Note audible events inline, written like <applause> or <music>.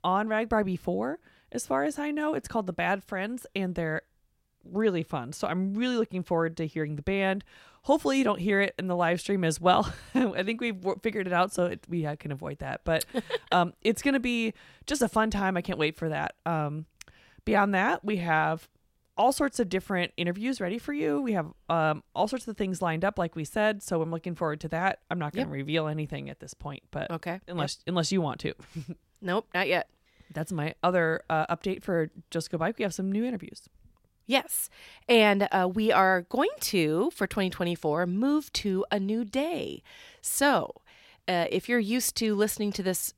on ragby before as far as i know it's called the bad friends and they're really fun so i'm really looking forward to hearing the band hopefully you don't hear it in the live stream as well <laughs> i think we've figured it out so it, we yeah, can avoid that but um, <laughs> it's going to be just a fun time i can't wait for that um, beyond that we have all sorts of different interviews ready for you. We have um, all sorts of things lined up, like we said. So I'm looking forward to that. I'm not going to yep. reveal anything at this point, but okay. unless yep. unless you want to. <laughs> nope, not yet. That's my other uh, update for Just Go Bike. We have some new interviews. Yes, and uh, we are going to for 2024 move to a new day. So. Uh, if you're used to listening to this